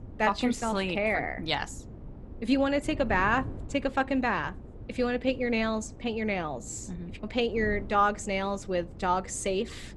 that's fucking your self care. Yes. If you want to take a bath, take a fucking bath. If you want to paint your nails, paint your nails. Mm-hmm. If you want to paint your dog's nails with dog safe